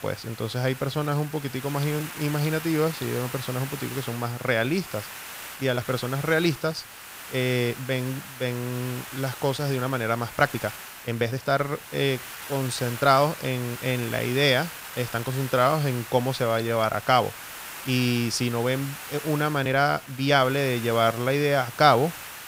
Entonces hay personas un poquitico más imaginativas y hay personas un poquitico que son más realistas. Y a las personas realistas eh, ven ven las cosas de una manera más práctica. En vez de estar eh, concentrados en, en la idea, están concentrados en cómo se va a llevar a cabo. Y si no ven una manera viable de llevar la idea a cabo,